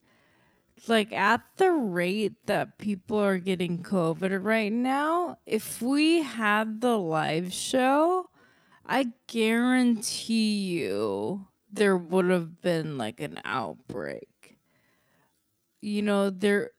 like at the rate that people are getting COVID right now, if we had the live show, I guarantee you there would have been like an outbreak. You know, there